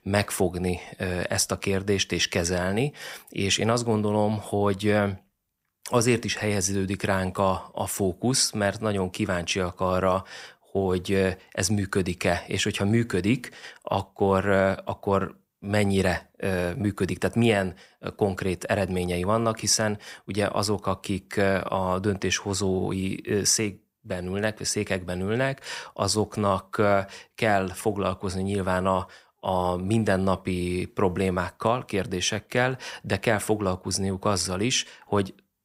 megfogni ezt a kérdést és kezelni. És én azt gondolom, hogy Azért is helyeződik ránk a, a fókusz, mert nagyon kíváncsiak arra, hogy ez működik-e. És hogyha működik, akkor, akkor mennyire működik. Tehát milyen konkrét eredményei vannak, hiszen ugye azok, akik a döntéshozói székben ülnek, vagy székekben ülnek, azoknak kell foglalkozni nyilván a, a mindennapi problémákkal, kérdésekkel, de kell foglalkozniuk azzal is, hogy